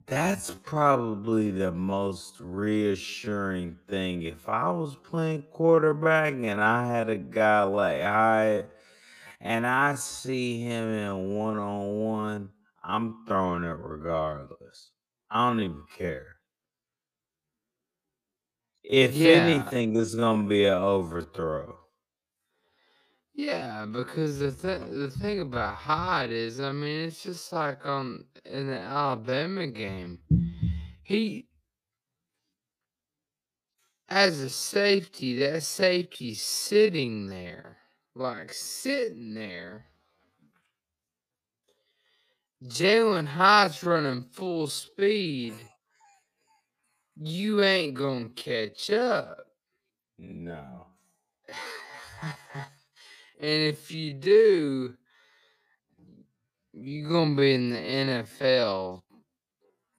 That's probably the most reassuring thing. If I was playing quarterback and I had a guy like Hyatt and I see him in one on one, I'm throwing it regardless. I don't even care. If yeah. anything, it's going to be an overthrow. Yeah, because the, th- the thing about Hyde is, I mean, it's just like on in the Alabama game. He, as a safety, that safety's sitting there, like sitting there. Jalen Hyde's running full speed. You ain't going to catch up. No. and if you do, you're going to be in the NFL